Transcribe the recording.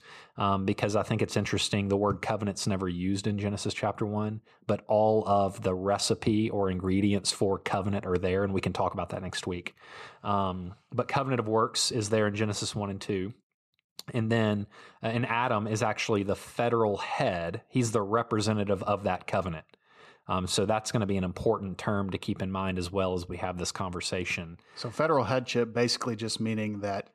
um, because I think it's interesting. The word covenant's never used in Genesis chapter one, but all of the recipe or ingredients for covenant are there. And we can talk about that next week. Um, but covenant of works is there in Genesis one and two. And then, uh, and Adam is actually the federal head. He's the representative of that covenant. Um, so, that's going to be an important term to keep in mind as well as we have this conversation. So, federal headship basically just meaning that